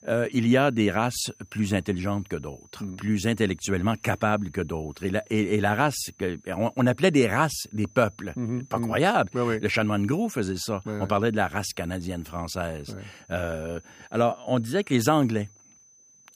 Euh, il y a des races plus intelligentes que d'autres, oui. plus intellectuellement capables que d'autres. Et la, et, et la race, que on, on appelait des races des peuples. Mm-hmm. Pas croyable. Oui. Le de Group faisait ça. Oui. On parlait de la race canadienne-française. Oui. Euh, alors, on disait que les Anglais...